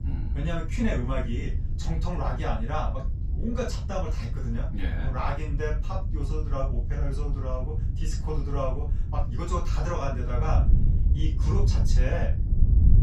음. 왜냐면 하 퀸의 음악이 정통 락이 아니라 막 온갖 잡다한 걸다 했거든요. 예. 뭐 락인데 팝 요소들하고 오페라 요소들하고 디스코도 들어하고 막 이것저것 다들어간데다가이 그룹 자체에